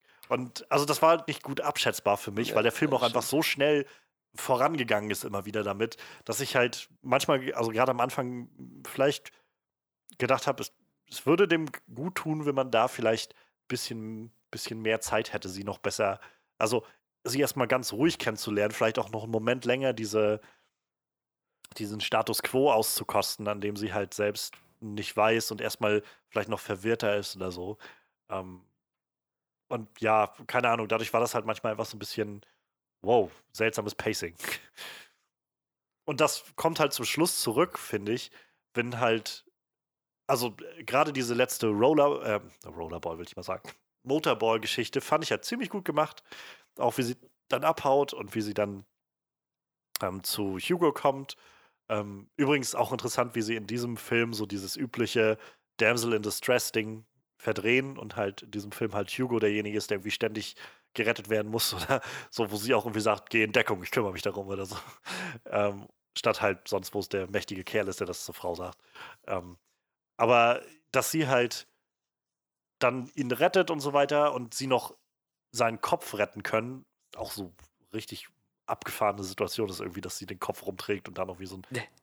und, also das war nicht gut abschätzbar für mich, ja, weil der Film auch schön. einfach so schnell vorangegangen ist immer wieder damit, dass ich halt manchmal, also gerade am Anfang vielleicht gedacht habe, es, es würde dem gut tun, wenn man da vielleicht ein bisschen, bisschen mehr Zeit hätte, sie noch besser, also sie erstmal ganz ruhig kennenzulernen, vielleicht auch noch einen Moment länger diese diesen Status Quo auszukosten, an dem sie halt selbst nicht weiß und erstmal vielleicht noch verwirrter ist oder so. Und ja, keine Ahnung, dadurch war das halt manchmal was so ein bisschen, wow, seltsames Pacing. Und das kommt halt zum Schluss zurück, finde ich, wenn halt, also gerade diese letzte Roller, äh, Rollerball will ich mal sagen, Motorball-Geschichte, fand ich halt ziemlich gut gemacht, auch wie sie dann abhaut und wie sie dann ähm, zu Hugo kommt. Ähm, übrigens auch interessant, wie sie in diesem Film so dieses übliche Damsel in Distress Ding verdrehen und halt in diesem Film halt Hugo derjenige ist, der wie ständig gerettet werden muss oder so, wo sie auch irgendwie sagt, geh in Deckung, ich kümmere mich darum oder so. Ähm, statt halt sonst wo es der mächtige Kerl ist, der das zur Frau sagt. Ähm, aber dass sie halt dann ihn rettet und so weiter und sie noch seinen Kopf retten können, auch so richtig abgefahrene Situation ist irgendwie dass sie den Kopf rumträgt und da noch wie so